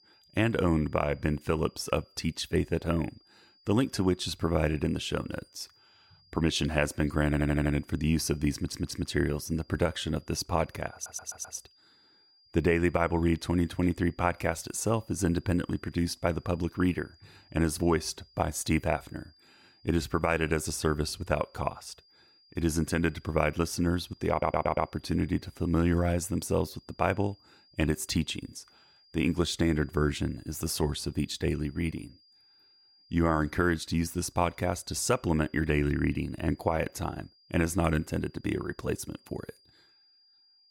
and owned by Ben Phillips of Teach Faith at Home, the link to which is provided in the show notes. Permission has been granted for the use of these materials in the production of this podcast. The Daily Bible Read 2023 podcast itself is independently produced by the public reader and is voiced by Steve Hafner. It is provided as a service without cost. It is intended to provide listeners with the opportunity to familiarize themselves with the Bible and its teachings. The English Standard Version is the source of each daily reading. You are encouraged to use this podcast to supplement your daily reading and quiet time, and is not intended to be a replacement for it.